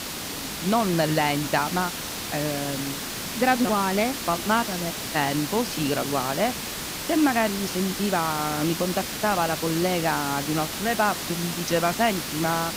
non lenta, ma ehm, graduale. nel no, tempo, sì, graduale. Che magari mi sentiva, mi contattava la collega di un altro reparto e mi diceva: Senti, ma